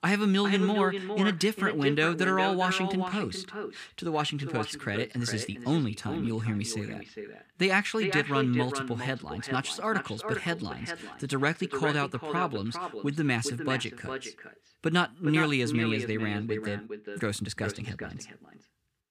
i have a million more in a different window that are all washington post to the washington post's credit and this is the only time you'll hear me say that. They actually did run multiple headlines, not just articles, but headlines that directly called out the problems with the massive budget cuts, but not nearly as many as they ran with the gross and disgusting headlines.